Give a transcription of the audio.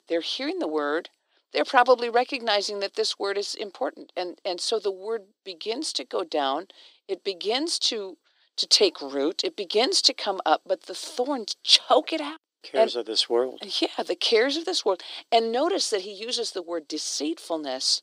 they're hearing the word. They're probably recognizing that this word is important, and and so the word begins to go down. It begins to to take root. It begins to come up, but the thorns choke it out. Cares and, of this world. Yeah, the cares of this world. And notice that he uses the word deceitfulness